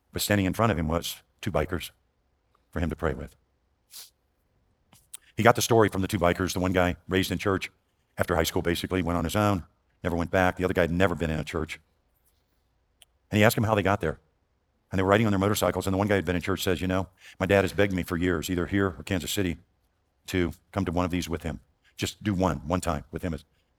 But standing in front of him was two bikers for him to pray with. He got the story from the two bikers. The one guy, raised in church after high school, basically went on his own, never went back. The other guy had never been in a church and he asked him how they got there and they were riding on their motorcycles and the one guy who'd been in church says you know my dad has begged me for years either here or kansas city to come to one of these with him just do one one time with him